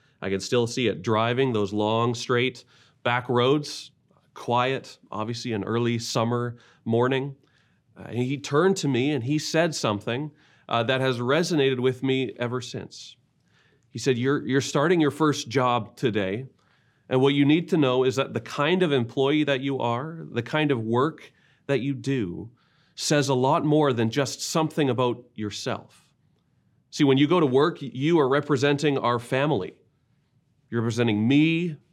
I can still see it, driving those long, straight back roads, quiet, obviously an early summer morning. Uh, and he turned to me and he said something uh, that has resonated with me ever since. He said, you're, you're starting your first job today. And what you need to know is that the kind of employee that you are, the kind of work that you do, says a lot more than just something about yourself. See, when you go to work, you are representing our family. You're representing me,